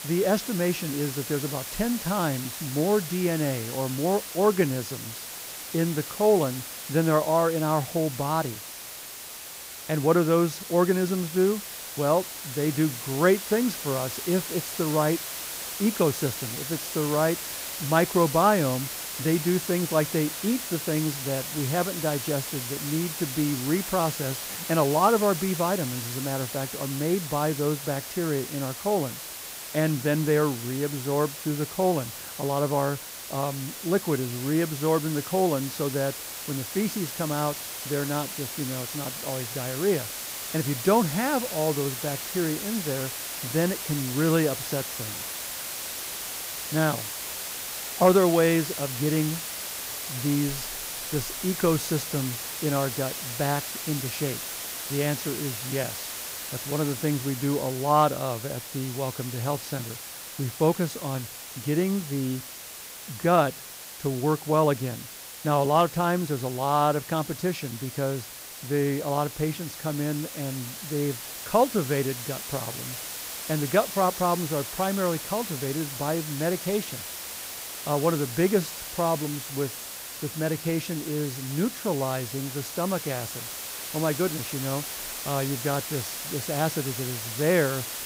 the estimation is that there's about 10 times more DNA or more organisms in the colon than there are in our whole body. And what do those organisms do? Well, they do great things for us if it's the right ecosystem, if it's the right microbiome. They do things like they eat the things that we haven't digested that need to be reprocessed. And a lot of our B vitamins, as a matter of fact, are made by those bacteria in our colon. And then they are reabsorbed through the colon. A lot of our um, liquid is reabsorbed in the colon so that when the feces come out, they're not just, you know, it's not always diarrhea. And if you don't have all those bacteria in there, then it can really upset things. Now, are there ways of getting these this ecosystem in our gut back into shape? The answer is yes. That's one of the things we do a lot of at the Welcome to Health Center. We focus on getting the gut to work well again. Now, a lot of times there's a lot of competition because the, a lot of patients come in and they've cultivated gut problems, and the gut problems are primarily cultivated by medication. Uh, one of the biggest problems with, with medication is neutralizing the stomach acid. Oh my goodness, you know, uh, you've got this, this acid that is there